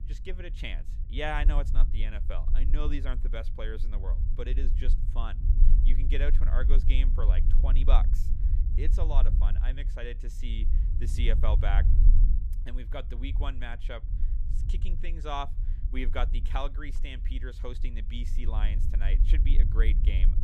Just give it a chance. Yeah, I know it's not the NFL. I know these aren't the best players in the world, but it is just fun. You can get out to an Argos game for like 20 bucks. It's a lot of fun. I'm excited to see the CFL back. And we've got the week one matchup. Kicking things off, we've got the Calgary Stampeders hosting the BC Lions tonight. Should be a great game.